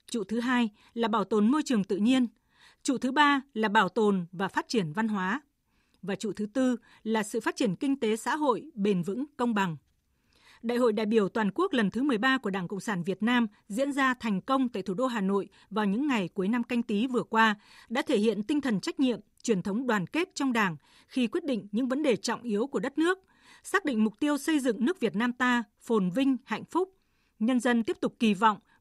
trụ thứ hai là bảo tồn môi trường tự nhiên trụ thứ ba là bảo tồn và phát triển văn hóa và trụ thứ tư là sự phát triển kinh tế xã hội bền vững công bằng Đại hội đại biểu toàn quốc lần thứ 13 của Đảng Cộng sản Việt Nam diễn ra thành công tại thủ đô Hà Nội vào những ngày cuối năm canh tí vừa qua đã thể hiện tinh thần trách nhiệm, truyền thống đoàn kết trong Đảng khi quyết định những vấn đề trọng yếu của đất nước, xác định mục tiêu xây dựng nước Việt Nam ta phồn vinh, hạnh phúc. Nhân dân tiếp tục kỳ vọng